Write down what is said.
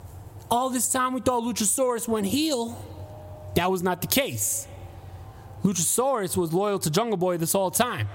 all this time we thought Luchasaurus went heel. That was not the case. Luchasaurus was loyal to Jungle Boy this whole time.